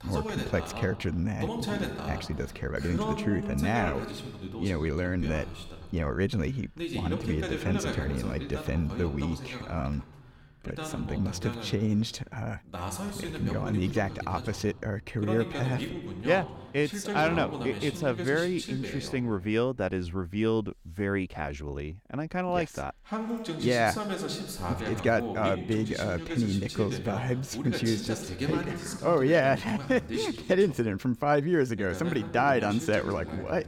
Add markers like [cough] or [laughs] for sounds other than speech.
more complex character than that. And he actually does care about getting to the truth, and now, you know, we learn that you know, originally he wanted to be a defense attorney and like defend the weak um, but something must have changed uh to make him go on the exact opposite career path yeah it's i don't know it, it's a very interesting reveal that is revealed very casually and i kind of like yes. that yeah it's, it's got a uh, big uh, penny nichols vibes when she was just like it, oh yeah that, [laughs] that incident from five years ago somebody died on set we're like what